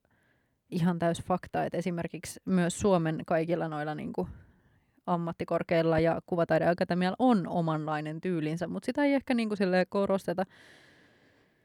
ihan täys fakta, että esimerkiksi myös Suomen kaikilla noilla niinku ammattikorkeilla ja kuvataideakatemialla on omanlainen tyylinsä, mutta sitä ei ehkä niinku korosteta